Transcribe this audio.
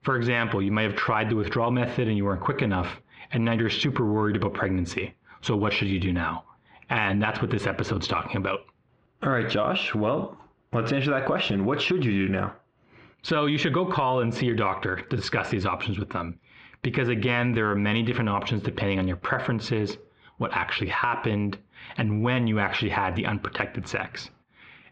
For example, you might have tried the withdrawal method and you weren't quick enough, and now you're super worried about pregnancy. So what should you do now? and that's what this episode's talking about. All right, Josh. Well, let's answer that question. What should you do now? So, you should go call and see your doctor, to discuss these options with them. Because again, there are many different options depending on your preferences, what actually happened, and when you actually had the unprotected sex.